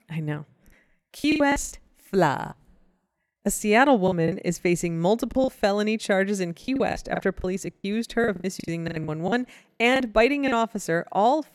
i know key west fla a seattle woman is facing multiple felony charges in key west after police accused her of misusing 911 and biting an officer all